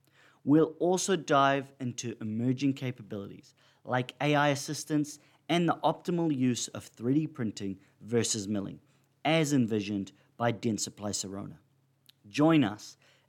We'll also dive into emerging capabilities like AI assistance and the optimal use of 3D printing versus milling, as envisioned by Densaply Serona. Join us